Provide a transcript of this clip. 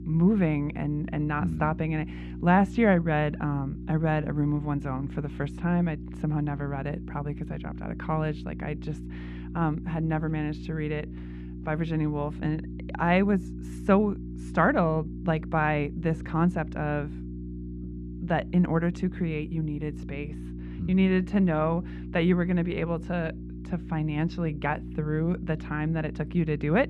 moving and and not mm. stopping and I, last year i read um, i read a room of one's own for the first time i somehow never read it probably because i dropped out of college like i just um, had never managed to read it by virginia woolf and i was so startled like by this concept of that in order to create you needed space mm. you needed to know that you were going to be able to to financially get through the time that it took you to do it,